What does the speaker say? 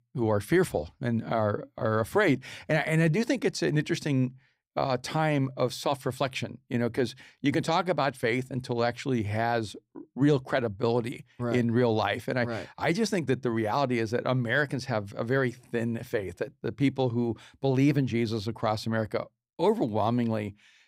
who are fearful and are are afraid, and and I do think it's an interesting uh, time of self reflection. You know, because you can talk about faith until it actually has real credibility right. in real life, and I right. I just think that the reality is that Americans have a very thin faith. That the people who believe in Jesus across America overwhelmingly,